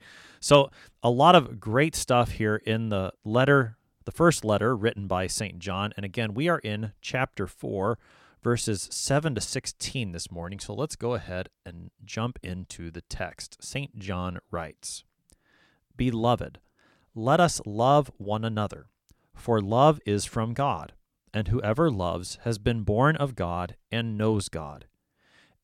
So, a lot of great stuff here in the letter, the first letter written by St. John. And again, we are in chapter 4, verses 7 to 16 this morning. So, let's go ahead and jump into the text. St. John writes, Beloved, let us love one another, for love is from God, and whoever loves has been born of God and knows God.